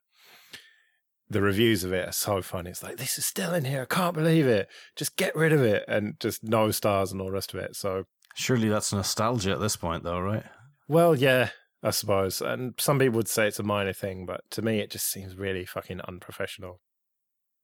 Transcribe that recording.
the reviews of it are so funny it's like this is still in here i can't believe it just get rid of it and just no stars and all the rest of it so surely that's nostalgia at this point though right well yeah I suppose. And some people would say it's a minor thing, but to me, it just seems really fucking unprofessional.